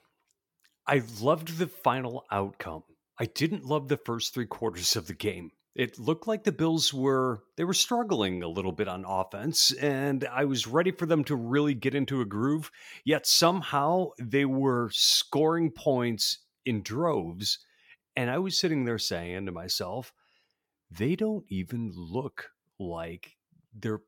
i loved the final outcome i didn't love the first three quarters of the game it looked like the bills were they were struggling a little bit on offense and i was ready for them to really get into a groove yet somehow they were scoring points in droves. And I was sitting there saying to myself, they don't even look like they're